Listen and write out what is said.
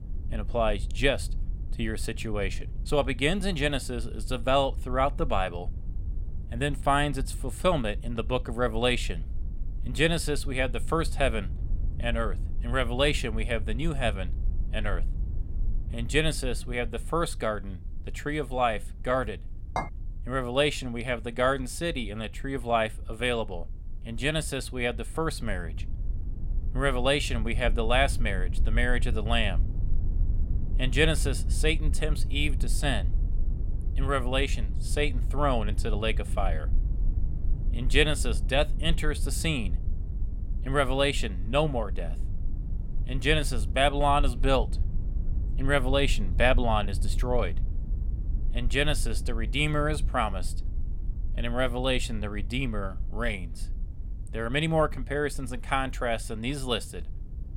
and applies just to your situation. So what begins in Genesis is developed throughout the Bible and then finds its fulfillment in the book of Revelation. In Genesis we have the first heaven and earth. In Revelation we have the new heaven and earth. In Genesis we have the first garden, the tree of life guarded. In Revelation we have the garden city and the tree of life available. In Genesis we have the first marriage. In Revelation we have the last marriage, the marriage of the lamb in Genesis, Satan tempts Eve to sin. In Revelation, Satan thrown into the lake of fire. In Genesis, death enters the scene. In Revelation, no more death. In Genesis, Babylon is built. In Revelation, Babylon is destroyed. In Genesis, the Redeemer is promised. And in Revelation, the Redeemer reigns. There are many more comparisons and contrasts than these listed.